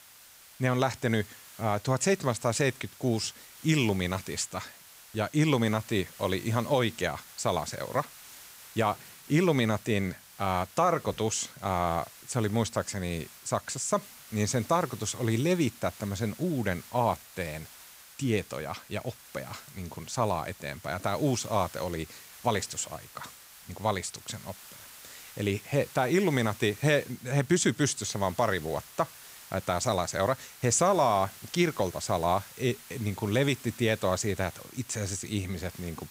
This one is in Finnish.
Ne on lähtenyt 1776 Illuminatista ja Illuminati oli ihan oikea salaseura ja Illuminatin Äh, tarkoitus, äh, se oli muistaakseni Saksassa, niin sen tarkoitus oli levittää tämmöisen uuden aatteen tietoja ja oppeja niin kuin salaa eteenpäin. Ja tämä uusi aate oli valistusaika. Niin kuin valistuksen oppeja. Eli tämä Illuminati, he, he pysyvät pystyssä vain pari vuotta, tämä salaseura. He salaa, kirkolta salaa, e, e, niin kuin levitti tietoa siitä, että itse asiassa ihmiset niin